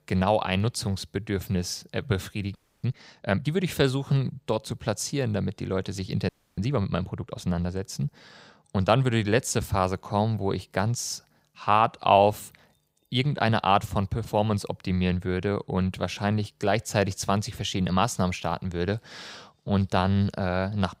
genau ein Nutzungsbedürfnis äh, befriedigen. Ähm, die würde ich versuchen, dort zu platzieren, damit die Leute sich intensiver mit meinem Produkt auseinandersetzen. Und dann würde die letzte Phase kommen, wo ich ganz hart auf Irgendeine Art von Performance optimieren würde und wahrscheinlich gleichzeitig 20 verschiedene Maßnahmen starten würde und dann äh, nach